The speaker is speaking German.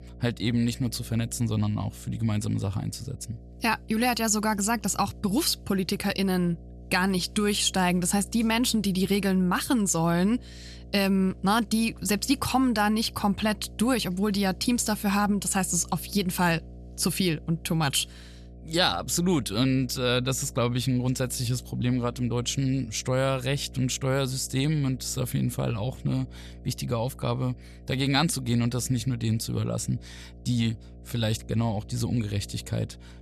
halt eben nicht nur zu vernetzen, sondern auch für die gemeinsame Sache einzusetzen. Ja, Julia hat ja sogar gesagt, dass auch BerufspolitikerInnen gar nicht durchsteigen. Das heißt, die Menschen, die die Regeln machen sollen, ähm, na, die, selbst die kommen da nicht komplett durch, obwohl die ja Teams dafür haben. Das heißt, es ist auf jeden Fall zu viel und too much. Ja, absolut. Und äh, das ist, glaube ich, ein grundsätzliches Problem gerade im deutschen Steuerrecht und Steuersystem. Und es ist auf jeden Fall auch eine wichtige Aufgabe, dagegen anzugehen und das nicht nur denen zu überlassen, die vielleicht genau auch diese Ungerechtigkeit